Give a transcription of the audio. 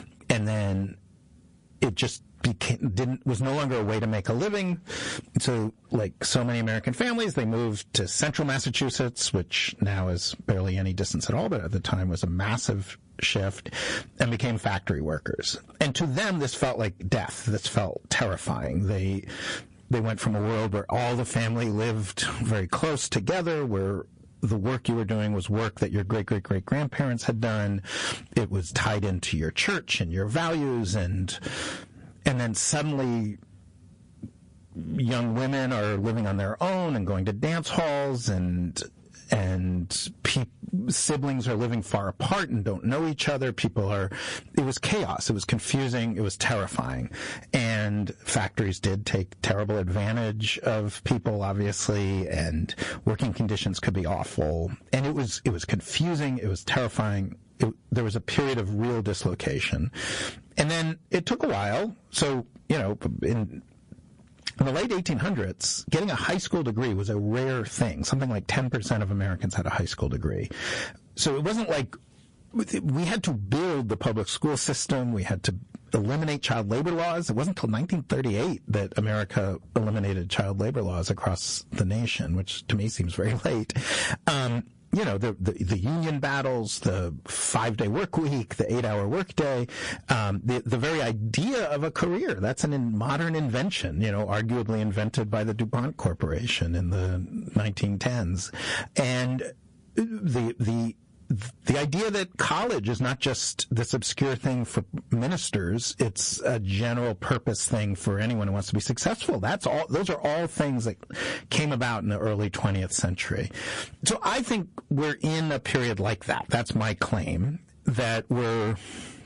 and then it just became didn't was no longer a way to make a living. So like so many American families, they moved to Central Massachusetts, which now is barely any distance at all, but at the time was a massive shift and became factory workers. And to them this felt like death. This felt terrifying. They they went from a world where all the family lived very close together, where the work you were doing was work that your great great great grandparents had done. It was tied into your church and your values and and then suddenly young women are living on their own and going to dance halls and and people siblings are living far apart and don't know each other people are it was chaos it was confusing it was terrifying and factories did take terrible advantage of people obviously and working conditions could be awful and it was it was confusing it was terrifying it, there was a period of real dislocation and then it took a while so you know in in the late 1800s, getting a high school degree was a rare thing. Something like 10% of Americans had a high school degree. So it wasn't like we had to build the public school system, we had to eliminate child labor laws. It wasn't until 1938 that America eliminated child labor laws across the nation, which to me seems very late. Um, you know the, the the union battles, the five day work week, the eight hour workday, day, um, the the very idea of a career that's an modern invention. You know, arguably invented by the DuPont Corporation in the nineteen tens, and the the the idea that college is not just this obscure thing for ministers; it's a general purpose thing for anyone who wants to be successful. That's all. Those are all things that came about in the early twentieth century. So I think we're in a period like that. That's my claim, that we're